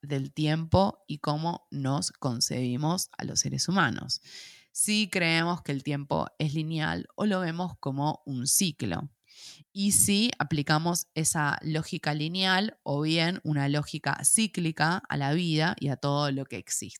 del tiempo y cómo nos concebimos a los seres humanos. Si creemos que el tiempo es lineal o lo vemos como un ciclo. Y si aplicamos esa lógica lineal o bien una lógica cíclica a la vida y a todo lo que